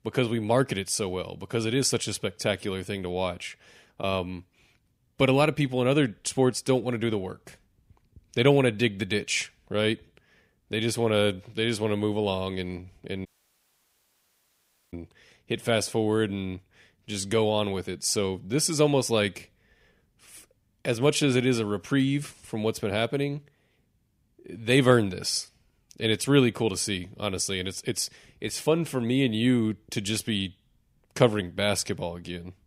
because we market it so well because it is such a spectacular thing to watch um but a lot of people in other sports don't want to do the work. They don't want to dig the ditch, right? They just want to they just want to move along and and hit fast forward and just go on with it. So this is almost like as much as it is a reprieve from what's been happening, they've earned this. And it's really cool to see, honestly, and it's it's it's fun for me and you to just be covering basketball again,